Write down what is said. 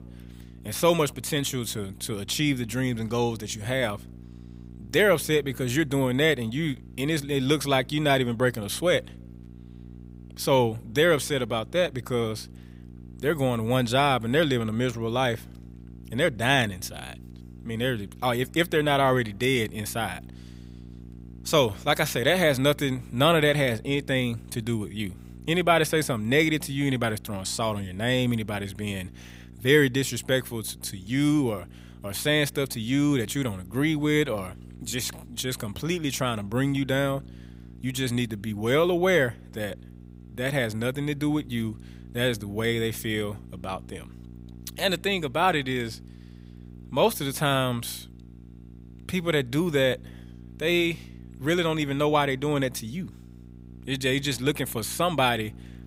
and so much potential to to achieve the dreams and goals that you have. They're upset because you're doing that and you and it looks like you're not even breaking a sweat. So they're upset about that because they're going to one job and they're living a miserable life and they're dying inside. I mean they're if, if they're not already dead inside. So, like I say, that has nothing, none of that has anything to do with you. Anybody say something negative to you, anybody's throwing salt on your name, anybody's being very disrespectful to, to you or or saying stuff to you that you don't agree with or just just completely trying to bring you down. You just need to be well aware that that has nothing to do with you. That is the way they feel about them. And the thing about it is, most of the times, people that do that, they Really don't even know why they're doing that to you. They're just looking for somebody.